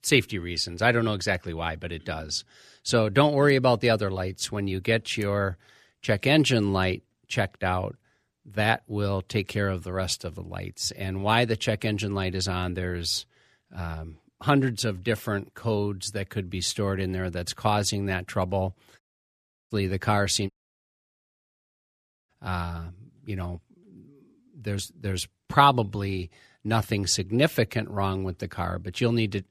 safety reasons i don 't know exactly why, but it does so don 't worry about the other lights when you get your check engine light checked out, that will take care of the rest of the lights and Why the check engine light is on there's um, hundreds of different codes that could be stored in there that 's causing that trouble. Obviously, the car seems you know there's there's probably nothing significant wrong with the car. But you'll need to